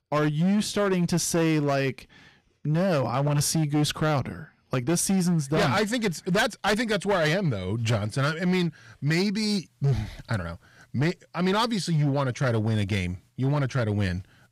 Are you starting to say like, no? I want to see Goose Crowder. Like this season's done. Yeah, I think it's that's. I think that's where I am, though, Johnson. I, I mean, maybe I don't know. May, I mean, obviously, you want to try to win a game. You want to try to win.